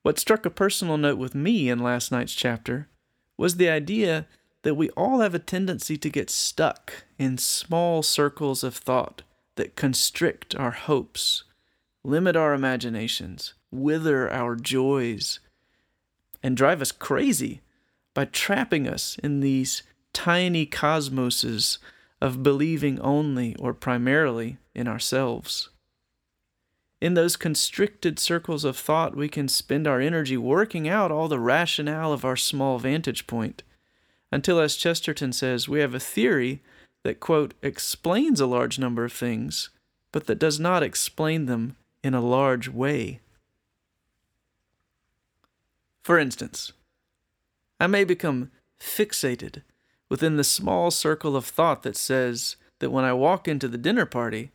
What struck a personal note with me in last night's chapter was the idea. That we all have a tendency to get stuck in small circles of thought that constrict our hopes, limit our imaginations, wither our joys, and drive us crazy by trapping us in these tiny cosmoses of believing only or primarily in ourselves. In those constricted circles of thought, we can spend our energy working out all the rationale of our small vantage point. Until, as Chesterton says, we have a theory that, quote, explains a large number of things, but that does not explain them in a large way. For instance, I may become fixated within the small circle of thought that says that when I walk into the dinner party,